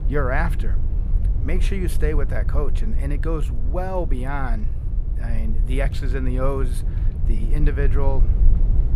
you're after. Make sure you stay with that coach. And, and it goes well beyond I mean, the X's and the O's, the individual